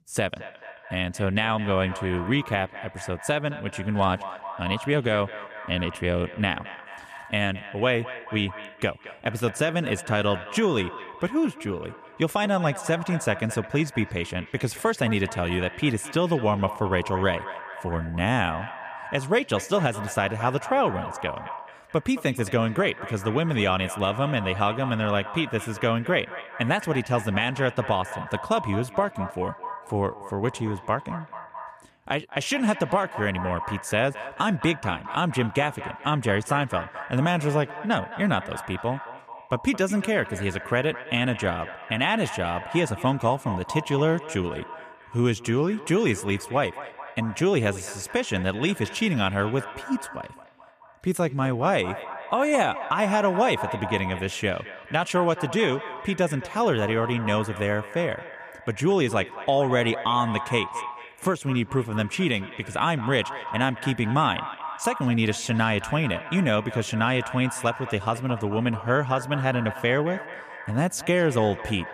seven. And so now I'm going to recap episode seven, which you can watch on HBO Go and HBO Now. And away we go. Episode seven is titled Julie. But who's Julie? You'll find on like 17 seconds, so please be patient. Because first, I need to tell you that Pete is still the warm up for Rachel Ray. For now. As Rachel still hasn't decided how the trial run is going. But Pete thinks it's going great because the women in the audience love him and they hug him and they're like, Pete, this is going great. And that's what he tells the manager at the Boston, the club he was barking for. For, for which he was barking? I, I shouldn't have to bark here anymore, Pete says. I'm big time. I'm Jim Gaffigan. I'm Jerry Seinfeld. And the manager's like, no, you're not those people. But Pete doesn't care because he has a credit and a job. And at his job, he has a phone call from the titular, Julie. Who is Julie? Julie is Leaf's wife. And Julie has a suspicion that Leaf is cheating on her with Pete's wife. Pete's like, My wife? Oh, yeah, I had a wife at the beginning of this show. Not sure what to do, Pete doesn't tell her that he already knows of their affair. But Julie is like, already on the case. First, we need proof of them cheating because I'm rich and I'm keeping mine. Second, we need a Shania Twain. It, you know, because Shania Twain slept with the husband of the woman her husband had an affair with, and that scares old Pete.